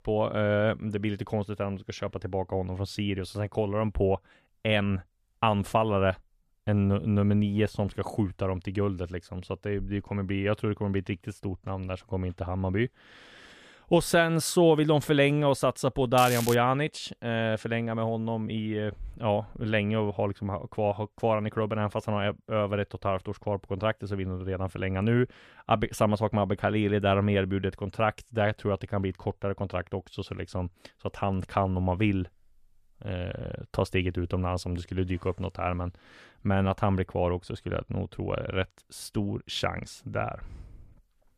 på. Uh, det blir lite konstigt att de ska köpa tillbaka honom från Sirius. Och sen kollar de på en anfallare en nummer nö- nio som ska skjuta dem till guldet liksom, så att det, det, kommer bli, jag tror det kommer bli ett riktigt stort namn där som kommer inte till Hammarby. Och sen så vill de förlänga och satsa på Darian Bojanic, eh, förlänga med honom i, eh, ja, länge och ha liksom kvar, kvaran i klubben. Även fast han har ö- över ett och ett halvt års kvar på kontraktet så vill de redan förlänga nu. Abi, samma sak med Abbe Khalili, där de erbjuder ett kontrakt. Där tror jag att det kan bli ett kortare kontrakt också, så, liksom, så att han kan, om man vill, Eh, ta steget utomlands om det skulle dyka upp något här men Men att han blir kvar också skulle jag nog tro är rätt Stor chans där